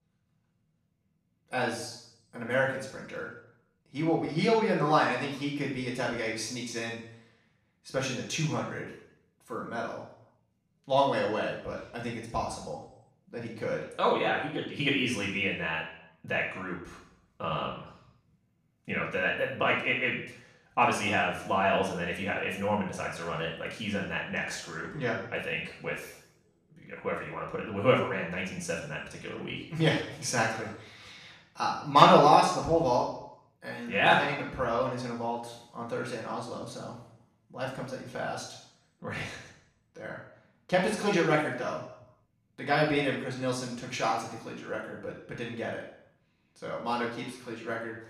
as an American sprinter. He will be, he'll be on the line. I think he could be a type of guy who sneaks in, especially in the 200 for a medal. Long way away, but I think it's possible that he could. Oh, yeah. He could, he could easily be in that, that group. Um, you know, that, that, like, it, it, obviously you have lyles and then if you have if norman decides to run it like he's in that next group yeah i think with you know, whoever you want to put it whoever ran nineteen seven that particular week yeah exactly uh, mondo lost in the pole vault and yeah. then he went pro and he's in a vault on thursday in oslo so life comes at you fast right there kept his collegiate record though the guy who beat him chris nilsson took shots at the collegiate record but, but didn't get it so mondo keeps the collegiate record